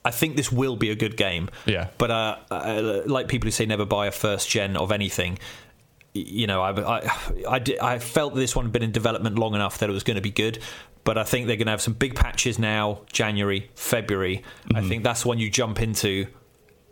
I think this will be a good game. Yeah. But uh, like people who say never buy a first gen of anything, you know, I, I, I felt this one had been in development long enough that it was going to be good. But I think they're going to have some big patches now, January, February. Mm-hmm. I think that's one you jump into